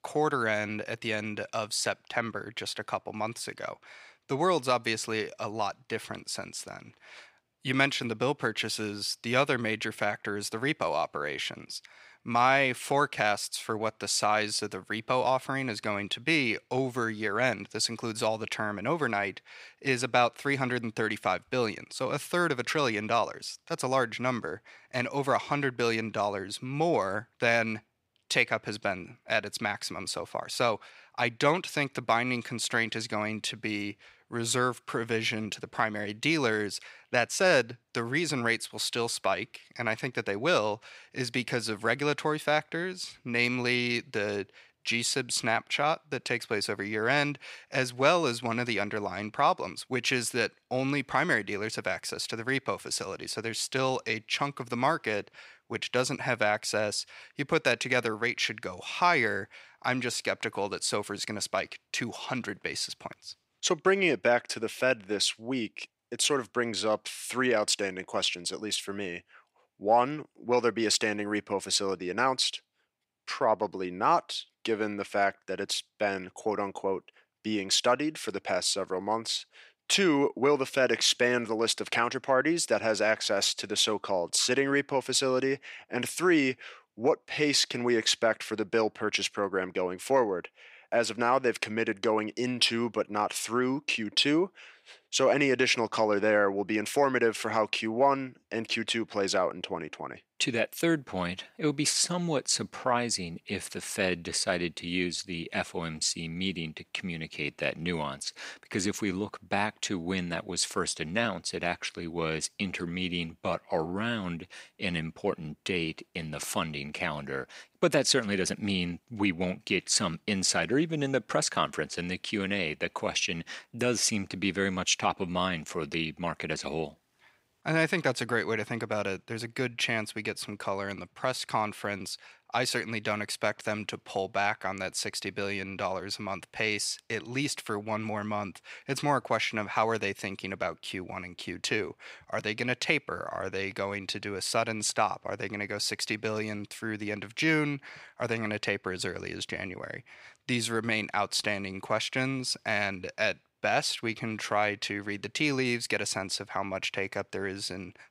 quarter end at the end of September, just a couple months ago. The world's obviously a lot different since then you mentioned the bill purchases the other major factor is the repo operations my forecasts for what the size of the repo offering is going to be over year end this includes all the term and overnight is about 335 billion so a third of a trillion dollars that's a large number and over 100 billion dollars more than take up has been at its maximum so far so i don't think the binding constraint is going to be reserve provision to the primary dealers. That said, the reason rates will still spike, and I think that they will, is because of regulatory factors, namely the g snapshot that takes place over year-end, as well as one of the underlying problems, which is that only primary dealers have access to the repo facility. So there's still a chunk of the market which doesn't have access. You put that together, rates should go higher. I'm just skeptical that SOFR is going to spike 200 basis points. So, bringing it back to the Fed this week, it sort of brings up three outstanding questions, at least for me. One, will there be a standing repo facility announced? Probably not, given the fact that it's been, quote unquote, being studied for the past several months. Two, will the Fed expand the list of counterparties that has access to the so called sitting repo facility? And three, what pace can we expect for the bill purchase program going forward? As of now, they've committed going into but not through Q2. So any additional color there will be informative for how Q1 and Q2 plays out in 2020. To that third point, it would be somewhat surprising if the Fed decided to use the FOMC meeting to communicate that nuance, because if we look back to when that was first announced, it actually was intermeeting, but around an important date in the funding calendar. But that certainly doesn't mean we won't get some insight, or even in the press conference and the Q the question does seem to be very much. Top of mind for the market as a whole and I think that's a great way to think about it there's a good chance we get some color in the press conference I certainly don't expect them to pull back on that 60 billion dollars a month pace at least for one more month it's more a question of how are they thinking about q1 and q2 are they going to taper are they going to do a sudden stop are they going to go 60 billion through the end of June are they going to taper as early as January these remain outstanding questions and at Best. We can try to read the tea leaves, get a sense of how much take up there is in